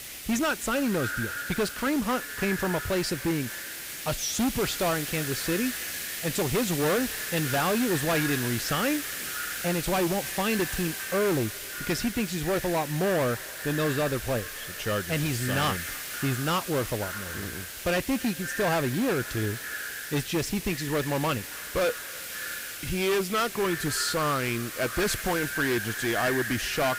he's not signing those deals because Kareem Hunt came from a place of being a superstar in Kansas City, and so his worth and value is why he didn't re-sign. And it's why he won't find a team early because he thinks he's worth a lot more than those other players. The Chargers and he's not. He's not worth a lot more than. Them. But I think he can still have a year or two. It's just he thinks he's worth more money. But he is not going to sign at this point in free agency. I would be